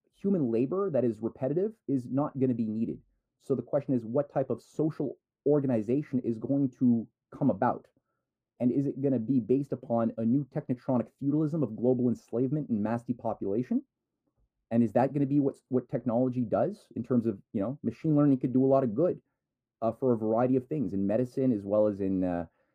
human labor that is repetitive is not going to be needed. So the question is, what type of social organization is going to come about? And is it going to be based upon a new technotronic feudalism of global enslavement and mass depopulation? And is that going to be what's, what technology does in terms of, you know, machine learning could do a lot of good uh, for a variety of things in medicine, as well as in,